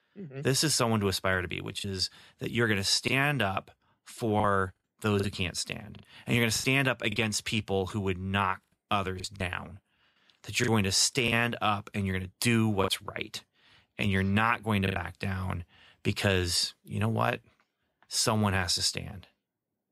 This is someone to aspire to be, which is that you're gonna stand up for those who can't stand. and you're gonna stand up against people who would knock others down, that you're going to stand up and you're gonna do what's right. And you're not going to back down because you know what? Someone has to stand.